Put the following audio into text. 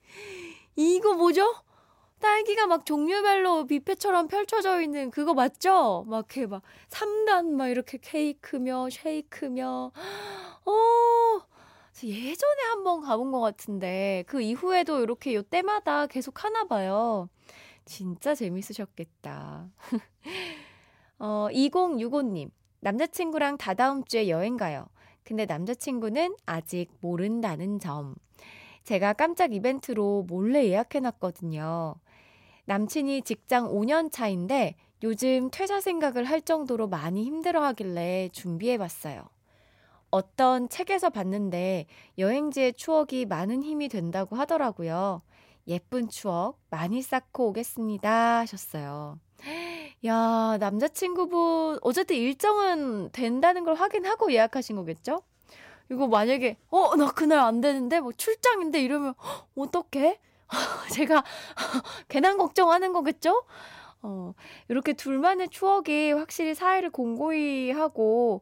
이거 뭐죠? 딸기가 막 종류별로 뷔페처럼 펼쳐져 있는 그거 맞죠? 막 이렇게 봐 삼단 막 이렇게 케이크며 쉐이크며. 어. 예전에 한번 가본 것 같은데 그 이후에도 이렇게 요 때마다 계속 하나봐요. 진짜 재밌으셨겠다. 어 2065님 남자친구랑 다다음 주에 여행 가요. 근데 남자친구는 아직 모른다는 점 제가 깜짝 이벤트로 몰래 예약해놨거든요. 남친이 직장 5년 차인데 요즘 퇴사 생각을 할 정도로 많이 힘들어하길래 준비해봤어요. 어떤 책에서 봤는데, 여행지의 추억이 많은 힘이 된다고 하더라고요. 예쁜 추억 많이 쌓고 오겠습니다. 하셨어요. 야, 남자친구분, 어쨌든 일정은 된다는 걸 확인하고 예약하신 거겠죠? 이거 만약에, 어, 나 그날 안 되는데? 뭐, 출장인데? 이러면, 헉, 어떡해? 제가, 괜한 걱정하는 거겠죠? 어, 이렇게 둘만의 추억이 확실히 사회를 공고히 하고